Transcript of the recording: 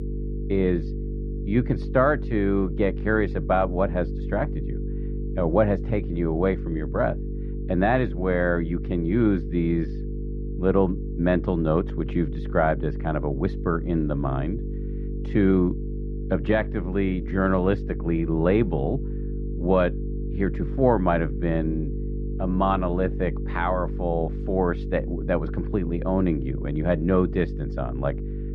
is you can start to get curious about what has distracted you or what has taken you away from your breath. And that is where you can use these little mental notes, which you've described as kind of a whisper in the mind, to objectively, journalistically label what heretofore might have been. A monolithic, powerful force that that was completely owning you, and you had no distance on, like